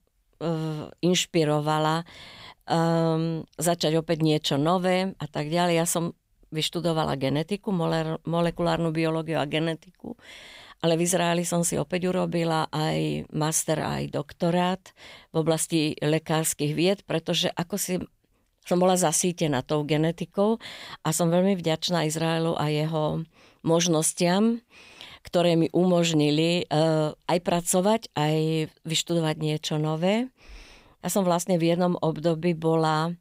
inšpirovala um, začať opäť niečo nové a tak ďalej. Ja som vyštudovala genetiku, mole, molekulárnu biológiu a genetiku, ale v Izraeli som si opäť urobila aj master, aj doktorát v oblasti lekárskych vied, pretože ako si som bola zasítená tou genetikou a som veľmi vďačná Izraelu a jeho možnostiam, ktoré mi umožnili aj pracovať, aj vyštudovať niečo nové. Ja som vlastne v jednom období bola,